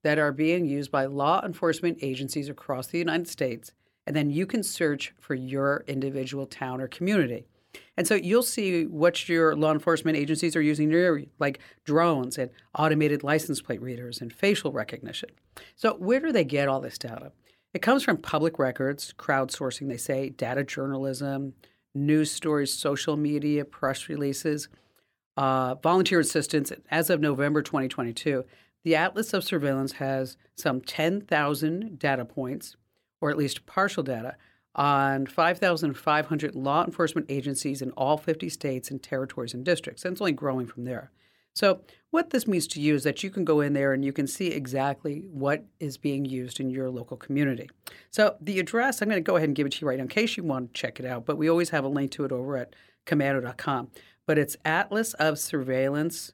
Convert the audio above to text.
that are being used by law enforcement agencies across the United States. And then you can search for your individual town or community. And so you'll see what your law enforcement agencies are using, like drones and automated license plate readers and facial recognition. So where do they get all this data? It comes from public records, crowdsourcing, they say, data journalism, news stories, social media, press releases, uh, volunteer assistance. As of November 2022, the Atlas of surveillance has some 10,000 data points. Or at least partial data on 5,500 law enforcement agencies in all 50 states and territories and districts. And it's only growing from there. So, what this means to you is that you can go in there and you can see exactly what is being used in your local community. So, the address, I'm going to go ahead and give it to you right now in case you want to check it out, but we always have a link to it over at commando.com. But it's